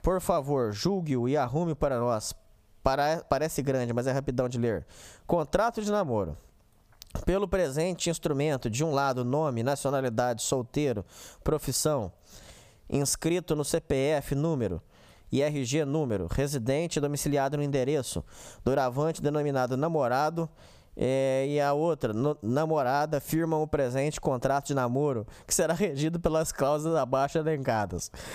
Por favor, julgue-o e arrume para nós. Parece grande, mas é rapidão de ler. Contrato de namoro. Pelo presente instrumento, de um lado, nome, nacionalidade, solteiro, profissão, inscrito no CPF, número. IRG, número, residente, domiciliado no endereço. doravante denominado namorado. É, e a outra, no, namorada, firmam o presente contrato de namoro, que será regido pelas cláusulas abaixo elencadas.